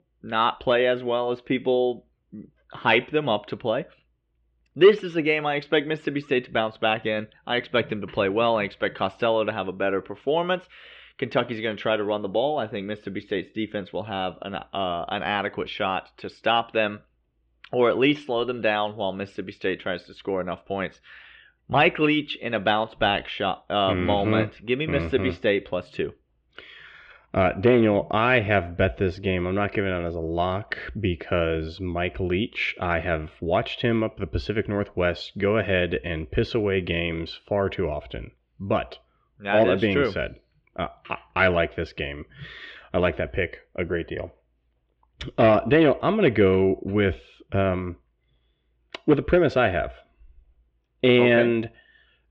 not play as well as people hype them up to play this is a game i expect mississippi state to bounce back in i expect them to play well i expect costello to have a better performance kentucky's going to try to run the ball i think mississippi state's defense will have an, uh, an adequate shot to stop them or at least slow them down while mississippi state tries to score enough points mike leach in a bounce back shot uh, mm-hmm. moment give me mississippi mm-hmm. state plus two uh, daniel i have bet this game i'm not giving it out as a lock because mike leach i have watched him up the pacific northwest go ahead and piss away games far too often but that all that being true. said uh, I, I like this game i like that pick a great deal uh, daniel i'm going to go with um, with a premise i have and